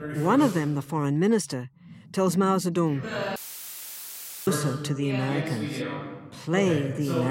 One of them, the foreign minister, tells Mao Zedong, closer to the Americans. Play the